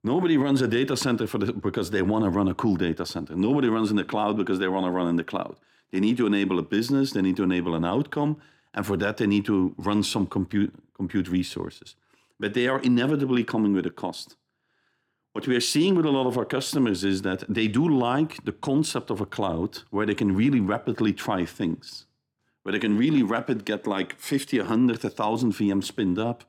nobody runs a data center for the, because they want to run a cool data center. Nobody runs in the cloud because they want to run in the cloud. They need to enable a business, they need to enable an outcome, and for that they need to run some compute, compute resources. But they are inevitably coming with a cost. What we are seeing with a lot of our customers is that they do like the concept of a cloud where they can really rapidly try things but They can really rapid get like 50, 100, thousand VMs spinned up